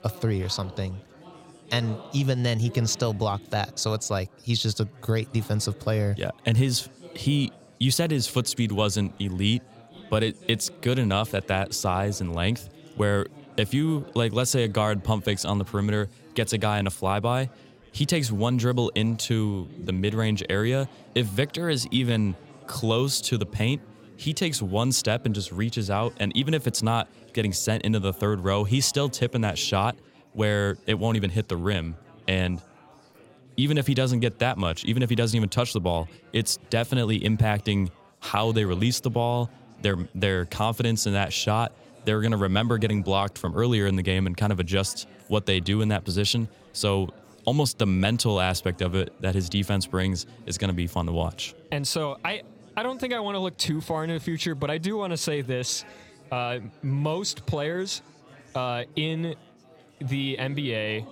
a three or something and even then he can still block that so it's like he's just a great defensive player yeah and his he you said his foot speed wasn't elite but it, it's good enough at that size and length where if you like let's say a guard pump fakes on the perimeter gets a guy in a flyby he takes one dribble into the mid-range area. If Victor is even close to the paint, he takes one step and just reaches out and even if it's not getting sent into the third row, he's still tipping that shot where it won't even hit the rim and even if he doesn't get that much, even if he doesn't even touch the ball, it's definitely impacting how they release the ball, their their confidence in that shot. They're going to remember getting blocked from earlier in the game and kind of adjust what they do in that position. So Almost the mental aspect of it that his defense brings is going to be fun to watch. And so, i I don't think I want to look too far into the future, but I do want to say this: uh, most players uh, in the NBA,